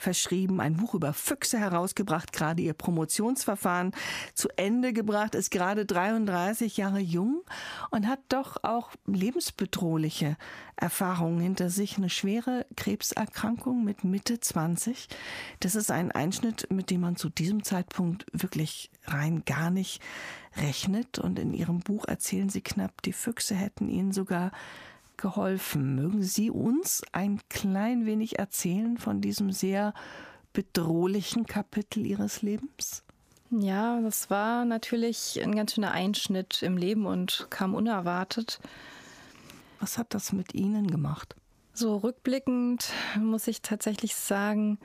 verschrieben, ein Buch über Füchse herausgebracht, gerade ihr Promotionsverfahren zu Ende gebracht, ist gerade 33 Jahre jung und hat doch auch lebensbedrohliche. Erfahrungen hinter sich, eine schwere Krebserkrankung mit Mitte 20. Das ist ein Einschnitt, mit dem man zu diesem Zeitpunkt wirklich rein gar nicht rechnet. Und in Ihrem Buch erzählen Sie knapp, die Füchse hätten Ihnen sogar geholfen. Mögen Sie uns ein klein wenig erzählen von diesem sehr bedrohlichen Kapitel Ihres Lebens? Ja, das war natürlich ein ganz schöner Einschnitt im Leben und kam unerwartet. Was hat das mit Ihnen gemacht? So rückblickend muss ich tatsächlich sagen,